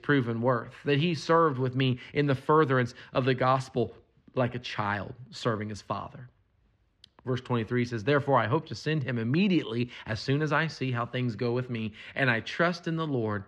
proven worth that he served with me in the furtherance of the gospel Like a child serving his father. Verse 23 says, Therefore, I hope to send him immediately as soon as I see how things go with me, and I trust in the Lord